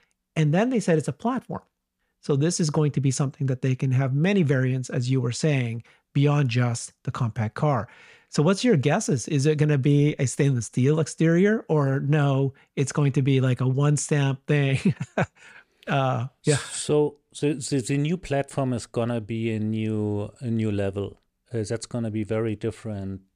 And then they said it's a platform, so this is going to be something that they can have many variants, as you were saying, beyond just the compact car. So, what's your guesses? Is it going to be a stainless steel exterior, or no? It's going to be like a one stamp thing. uh, yeah. So the, the the new platform is gonna be a new a new level. Uh, that's going to be very different